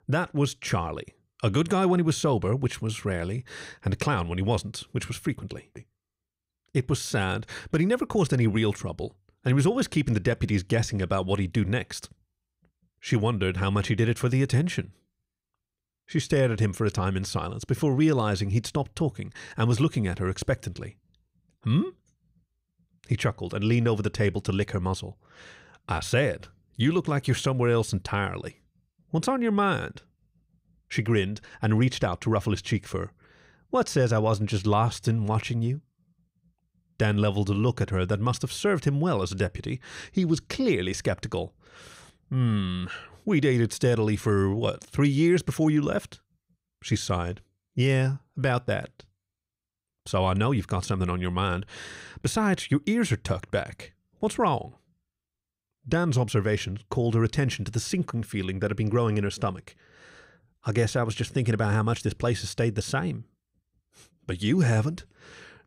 That was Charlie, a good guy when he was sober, which was rarely, and a clown when he wasn't, which was frequently. It was sad, but he never caused any real trouble, and he was always keeping the deputies guessing about what he'd do next. She wondered how much he did it for the attention. She stared at him for a time in silence, before realizing he'd stopped talking and was looking at her expectantly. Hmm? He chuckled and leaned over the table to lick her muzzle. I said, you look like you're somewhere else entirely. What's on your mind?" she grinned and reached out to ruffle his cheek fur. "What says I wasn't just lost in watching you?" Dan leveled a look at her that must have served him well as a deputy. He was clearly skeptical. "Hm. Mm, we dated steadily for what, 3 years before you left?" she sighed. "Yeah, about that. So I know you've got something on your mind. Besides, your ears are tucked back. What's wrong?" Dan's observations called her attention to the sinking feeling that had been growing in her stomach. "I guess I was just thinking about how much this place has stayed the same. But you haven't.